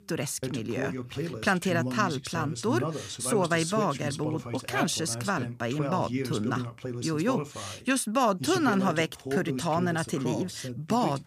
miljö. Plantera tallplantor, sova i bagarbod och kanske skvalpa i en badtunna. Jo, jo, just badtunnan har väckt puritanerna till liv.